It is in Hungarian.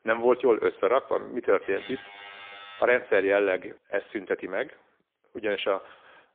Nem volt jól összerakva? Mi történt itt? A rendszer jelleg ezt szünteti meg, ugyanis a